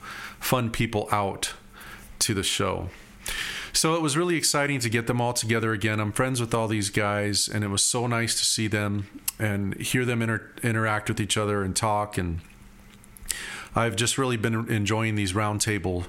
fun people out. To the show. So it was really exciting to get them all together again. I'm friends with all these guys, and it was so nice to see them and hear them inter- interact with each other and talk. And I've just really been enjoying these roundtable